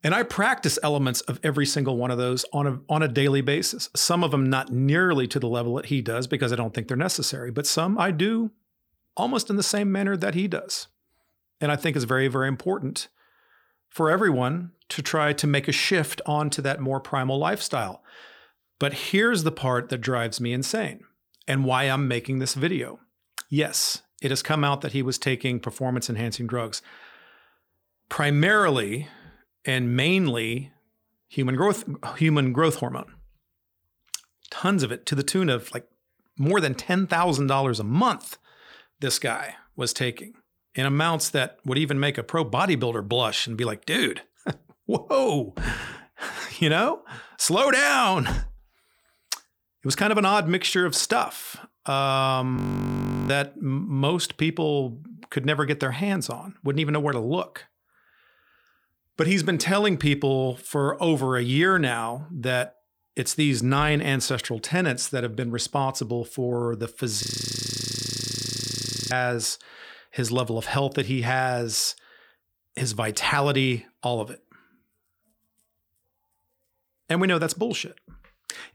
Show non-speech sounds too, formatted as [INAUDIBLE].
And I practice elements of every single one of those on a, on a daily basis. Some of them not nearly to the level that he does because I don't think they're necessary, but some I do almost in the same manner that he does. And I think it's very, very important for everyone to try to make a shift onto that more primal lifestyle. But here's the part that drives me insane and why I'm making this video. Yes. It has come out that he was taking performance enhancing drugs, primarily and mainly human growth, human growth hormone. Tons of it to the tune of like more than $10,000 a month. This guy was taking in amounts that would even make a pro bodybuilder blush and be like, dude, whoa, [LAUGHS] you know, slow down. It was kind of an odd mixture of stuff. Um, that m- most people could never get their hands on, wouldn't even know where to look. but he's been telling people for over a year now that it's these nine ancestral tenants that have been responsible for the physique, has, his level of health that he has, his vitality, all of it. and we know that's bullshit.